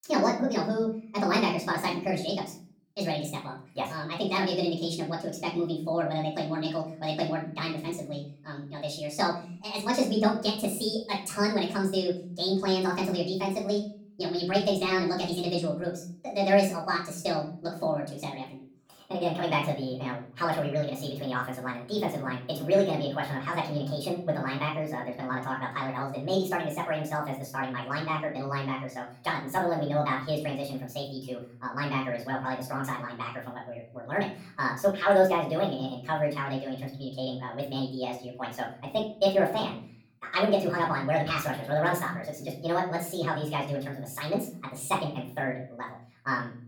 you know what who, you know who at the linebacker spot aside from curtis jacobs is ready to step up yes um, i think that'll be a good indication of what to expect moving forward whether they play more nickel or they play more dime defensively um, you know this year so as much as we don't get to see a ton when it comes to game plans offensively or defensively you know when you break things down and look at these individual groups th- th- there is a lot to still look forward to saturday afternoon and again coming back to the you know how much are we really going to see between the offensive line and the defensive line? It's really going to be a question of how's that communication with the linebackers? Uh, there's been a lot of talk about Tyler Elsden maybe starting to separate himself as the starting Mike linebacker, middle linebacker. So, Jonathan Sutherland, we know about his transition from safety to uh, linebacker as well, probably the strong side linebacker from what we're, we're learning. Uh, so, how are those guys doing in, in coverage? How are they doing in terms of communicating uh, with Manny Diaz, to your point? So, I think. If you're a fan, I wouldn't get too hung up on where the pass rushers, where the run stoppers. It's just you know what. Let's see how these guys do in terms of assignments at the second and third level. Um,